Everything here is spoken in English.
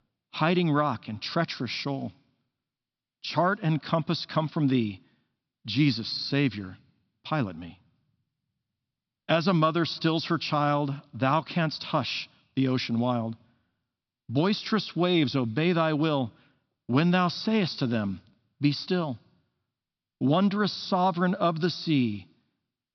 hiding rock and treacherous shoal. Chart and compass come from thee. Jesus, Savior, pilot me. As a mother stills her child, thou canst hush the ocean wild. Boisterous waves obey thy will when thou sayest to them, Be still. Wondrous sovereign of the sea,